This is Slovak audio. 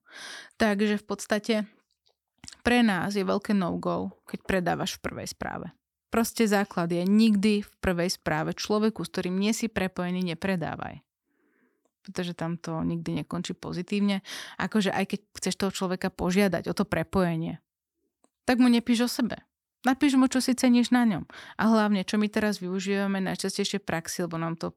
Takže v podstate pre nás je veľké no go, keď predávaš v prvej správe. Proste základ je nikdy v prvej správe človeku, s ktorým nie si prepojený, nepredávaj. Pretože tam to nikdy nekončí pozitívne. Akože aj keď chceš toho človeka požiadať o to prepojenie, tak mu nepíš o sebe. Napíš mu, čo si ceníš na ňom. A hlavne, čo my teraz využívame najčastejšie praxi, lebo nám to